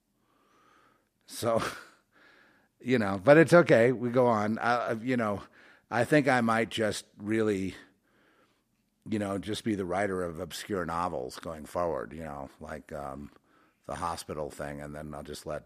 So, you know, but it's okay. We go on. I, you know, I think I might just really, you know, just be the writer of obscure novels going forward, you know, like. Um, the hospital thing, and then I'll just let